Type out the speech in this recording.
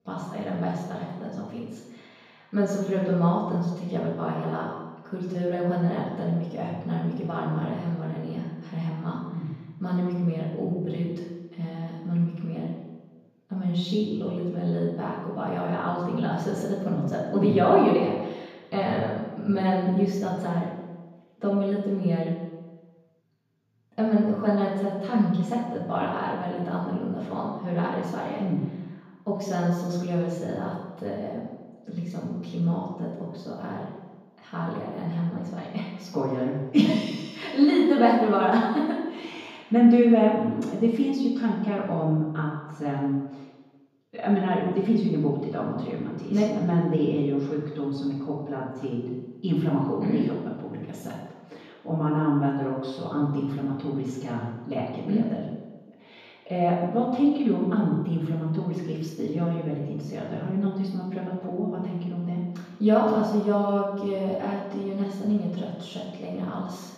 pasta är den bästa rätten som finns. Men så förutom maten så tycker jag väl bara hela Kulturen generellt den är mycket öppnare, mycket varmare än vad den är här hemma. Mm. Man är mycket mer obrydd. Eh, man är mycket mer men, chill och lite mer laid back och bara ja, ja allting löser sig på något mm. sätt. Och det gör ju det. Eh, men just att så här. De är lite mer. ja Generellt sett tankesättet bara är väldigt annorlunda från hur det är i Sverige. Mm. Och sen så skulle jag väl säga att eh, liksom klimatet också är Härligare än hemma i Sverige. Skojar du? Lite bättre bara. men du, det finns ju tankar om att, jag menar det finns ju ingen bot idag mot reumatism, Nej. men det är ju en sjukdom som är kopplad till inflammation mm. i kroppen på olika sätt. Och man använder också antiinflammatoriska läkemedel. Mm. Eh, vad tänker du om antiinflammatorisk livsstil? Jag är ju väldigt intresserad. Av. Har du någonting som har prövat på? Vad tänker du om det? Ja, alltså jag äter ju nästan inget rött kött längre alls.